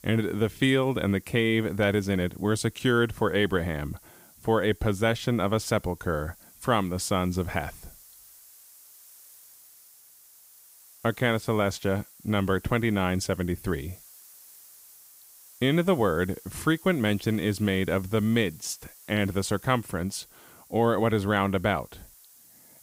And the field and the cave that is in it were secured for Abraham for a possession of a sepulchre from the sons of Heth. Arcana Celestia, number 2973. In the word, frequent mention is made of the midst, and the circumference, or what is round about.